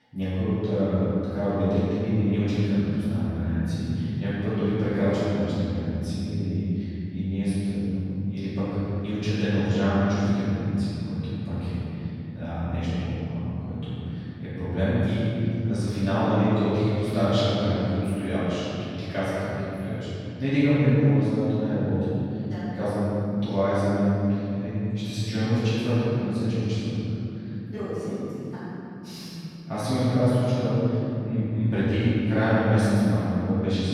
някои от uh, така, родителите ни не ни учат как да поставяме граници. някой път дори yeah. прекрачват нашите граници. Или, и ние, съответно... Или пък ни учат да не уважаваме чуждите граници, което пак е нещо, което е проблем и за финал, нали, той ти ги поставяш, ама трябва да ги отстояваш. Ето, ти каза как ги отстояваш. Не дигам, не говоря за работа, не работя. Да. Казвам, това е за мен. Нали? Ще се чуем в четвъртък, ако не се чуем в четвъртък. Другата седмица и така. Mm-hmm. Аз имах такава случка преди края на месец март, когато